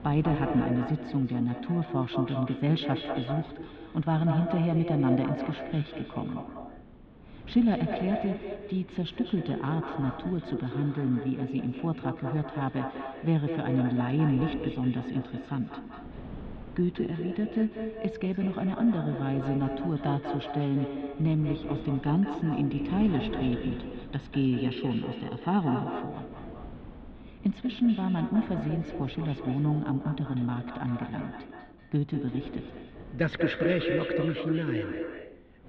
Beide hatten eine Sitzung der Naturforschenden Gesellschaft besucht und waren hinterher miteinander ins Gespräch gekommen. Schiller erklärte, die zerstückelte Art, Natur zu behandeln, wie er sie im Vortrag gehört habe, wäre für einen Laien nicht besonders interessant. Goethe erwiderte, es gäbe noch eine andere Weise, Natur darzustellen, nämlich aus dem Ganzen in die Teile strebend, das gehe ja schon aus der Erfahrung hervor. Inzwischen war man unversehens vor Schillers Wohnung am unteren Markt angelangt. Goethe berichtet Das Gespräch lockte mich hinein.